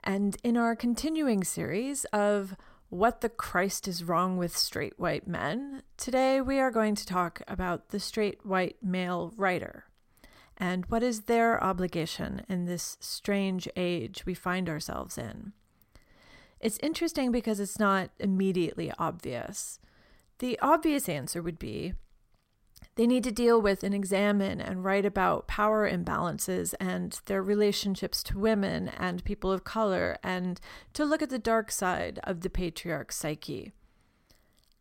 and in our continuing series of what the Christ is Wrong with Straight White Men? Today we are going to talk about the straight white male writer and what is their obligation in this strange age we find ourselves in. It's interesting because it's not immediately obvious. The obvious answer would be. They need to deal with and examine and write about power imbalances and their relationships to women and people of color and to look at the dark side of the patriarch psyche.